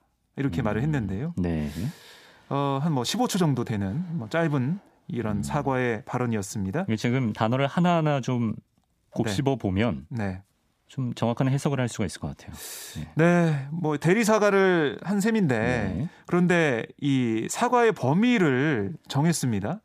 이렇게 음. 말을 했는데요. 네, 어, 한뭐 15초 정도 되는 뭐 짧은 이런 음. 사과의 발언이었습니다. 지금 단어를 하나하나 좀 곱씹어 보면. 네. 네. 좀 정확한 해석을 할 수가 있을 것 같아요 네뭐 네. 대리 사과를 한 셈인데 네. 그런데 이 사과의 범위를 정했습니다